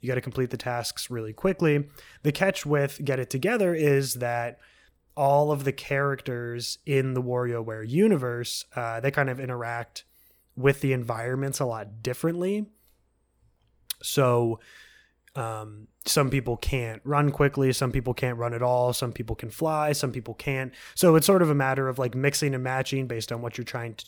You got to complete the tasks really quickly. The catch with Get It Together is that all of the characters in the WarioWare universe, uh, they kind of interact with the environments a lot differently. So, um, some people can't run quickly. Some people can't run at all. Some people can fly. Some people can't. So it's sort of a matter of like mixing and matching based on what you're trying to